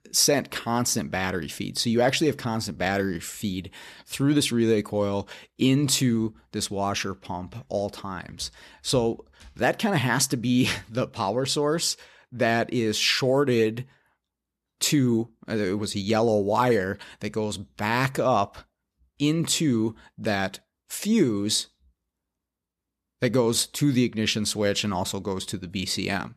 sent constant battery feed. So you actually have constant battery feed through this relay coil into this washer pump all times. So that kind of has to be the power source that is shorted to, it was a yellow wire that goes back up into that fuse that goes to the ignition switch and also goes to the bcm